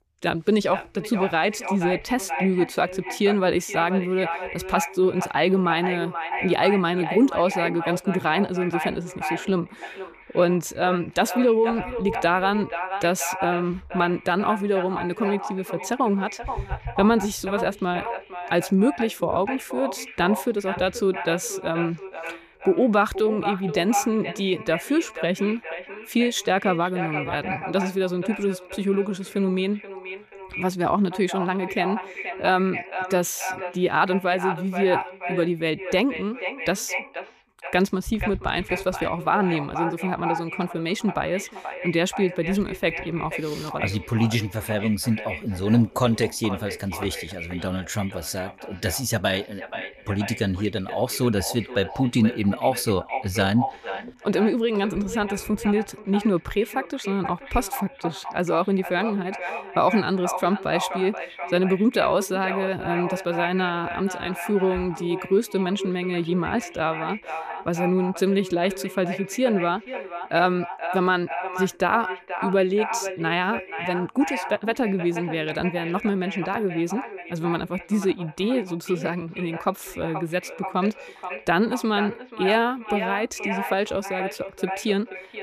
dann bin ich auch dazu bereit, diese Testlüge zu akzeptieren, weil ich sagen würde, das passt so ins Allgemeine, in die allgemeine Grundaussage ganz gut rein. Also insofern ist es nicht so schlimm. Und ähm, das wiederum liegt daran, dass ähm, man dann auch wiederum eine kognitive Verzerrung hat, wenn man sich sowas erstmal als möglich vor Augen führt, dann führt es auch dazu, dass ähm, Beobachtungen, Evidenzen, die dafür sprechen, viel stärker wahrgenommen werden. Und das ist wieder so ein typisches psychologisches Phänomen, was wir auch natürlich schon lange kennen, ähm, dass die Art und Weise, wie wir über die Welt denken, das Ganz massiv mit beeinflusst, was wir auch wahrnehmen. Also insofern hat man da so einen Confirmation Bias und der spielt bei diesem Effekt eben auch wiederum eine Rolle. Also die politischen Verfärbungen sind auch in so einem Kontext jedenfalls ganz wichtig. Also wenn Donald Trump was sagt, das ist ja bei Politikern hier dann auch so, das wird bei Putin eben auch so sein. Und im Übrigen ganz interessant, das funktioniert nicht nur präfaktisch, sondern auch postfaktisch. Also auch in die Vergangenheit war auch ein anderes Trump-Beispiel. Seine berühmte Aussage, dass bei seiner Amtseinführung die größte Menschenmenge jemals da war was ja nun ziemlich leicht zu falsifizieren war. Ähm, wenn man sich da überlegt, naja, wenn gutes Wetter gewesen wäre, dann wären noch mehr Menschen da gewesen. Also wenn man einfach diese Idee sozusagen in den Kopf äh, gesetzt bekommt, dann ist man eher bereit, diese Falschaussage zu akzeptieren.